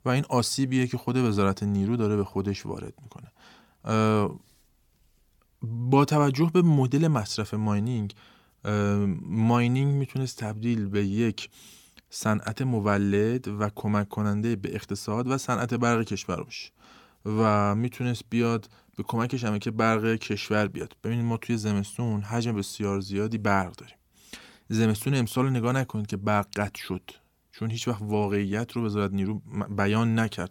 و این آسیبیه که خود وزارت نیرو داره به خودش وارد میکنه با توجه به مدل مصرف ماینینگ ماینینگ میتونست تبدیل به یک صنعت مولد و کمک کننده به اقتصاد و صنعت برق کشور و میتونست بیاد به کمکش کمک که برق کشور بیاد ببینید ما توی زمستون حجم بسیار زیادی برق داریم زمستون امسال نگاه نکنید که برق شد چون هیچ وقت واقعیت رو وزارت نیرو بیان